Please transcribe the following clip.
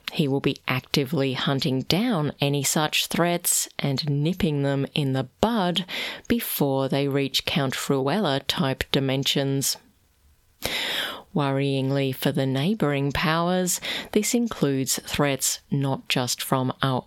he will be actively hunting down any such threats and nipping them in the bud before they reach Count Fruella type dimensions worryingly for the neighboring powers this includes threats not just from our